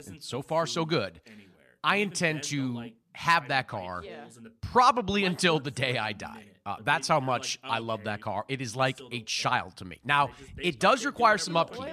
and so far so good, I intend to have that car probably until the day I die. Uh, that's how much I love that car. It is like a child to me. Now, it does require some